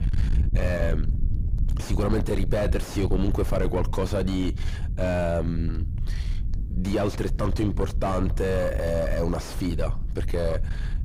eh, sicuramente ripetersi o comunque fare qualcosa di, ehm, di altrettanto importante è, è una sfida perché